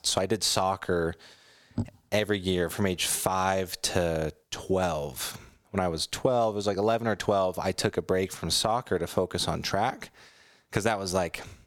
So I did soccer every year from age five to twelve. When I was twelve, it was like eleven or twelve. I took a break from soccer to focus on track because that was like